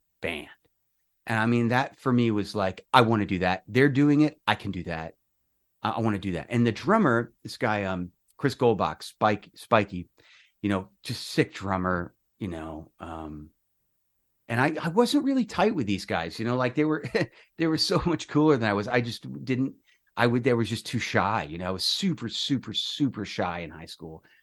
band and I mean that for me was like I want to do that. They're doing it. I can do that. I, I want to do that. And the drummer, this guy, um, Chris Goldbach, Spike, Spiky, you know, just sick drummer, you know. Um, and I, I wasn't really tight with these guys, you know, like they were, they were so much cooler than I was. I just didn't. I would. They were just too shy, you know. I was super, super, super shy in high school,